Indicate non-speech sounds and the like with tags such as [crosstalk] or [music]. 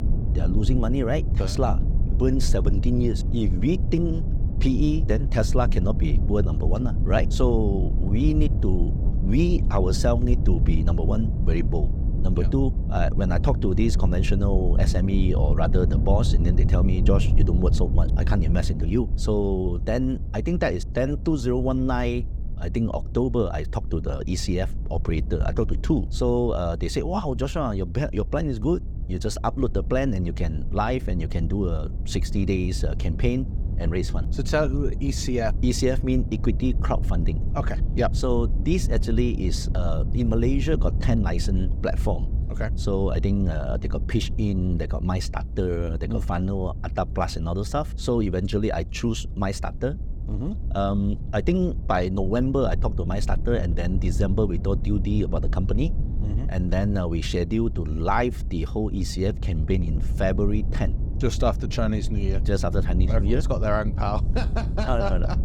they are losing money, right? Tesla burns 17 years. If we think PE, then Tesla cannot be world number one, right? So we need to, we ourselves need to be number one, very bold. Number yeah. two, uh, when I talk to these conventional SME or rather the boss, and then they tell me, Josh, you don't work so much, I can't invest into you. So then I think that is 102019 I think October. I talked to the ECF operator. I talked to two. So uh, they said, "Wow, Joshua, your, your plan is good. You just upload the plan and you can live and you can do a sixty days uh, campaign and raise funds. So tell you, ECF. ECF mean equity crowdfunding. Okay. Yeah. So this actually is uh, in Malaysia. Got ten licensed platform. Okay. So I think uh, they got pitch in. They got My Starter. They got okay. Funnel. Atap Plus and other stuff. So eventually, I choose My Starter. Mm-hmm. Um. I think by November, I talked to my starter, and then December we do duty about the company, mm-hmm. and then uh, we scheduled to live the whole ECF campaign in February 10th. Just after Chinese New Year. Just after Chinese Therefore, New Year. Just got their own power. [laughs] oh, no, no.